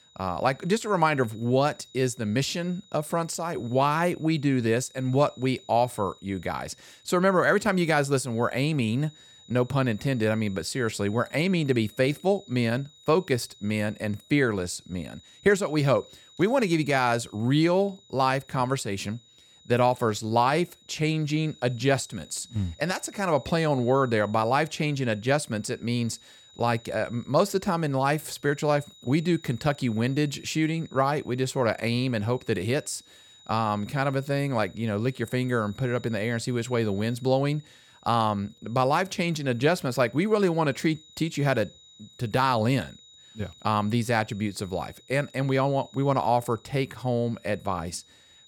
uh, like just a reminder of what is the mission of front sight why we do this and what we offer you guys so remember every time you guys listen we're aiming no pun intended. I mean, but seriously, we're aiming to be faithful men, focused men, and fearless men. Here's what we hope we want to give you guys real life conversation that offers life changing adjustments. Mm. And that's a kind of a play on word there. By life changing adjustments, it means like uh, most of the time in life, spiritual life, we do Kentucky windage shooting, right? We just sort of aim and hope that it hits um, kind of a thing, like, you know, lick your finger and put it up in the air and see which way the wind's blowing. Um, by life-changing adjustments, like we really want to treat, teach you how to to dial in yeah. um, these attributes of life, and and we all want we want to offer take-home advice.